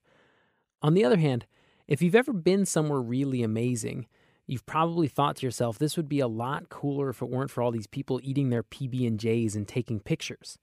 On the other hand, if you've ever been somewhere really amazing, You've probably thought to yourself this would be a lot cooler if it weren't for all these people eating their PB&Js and taking pictures.